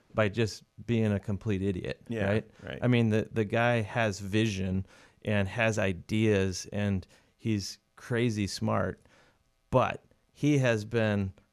By just being a complete idiot, yeah, right? right? I mean, the the guy has vision and has ideas, and he's crazy smart, but he has been